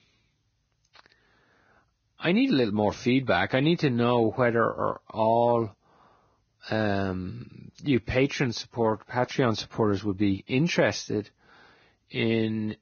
i need a little more feedback i need to know whether or all um, you patron support patreon supporters would be interested in,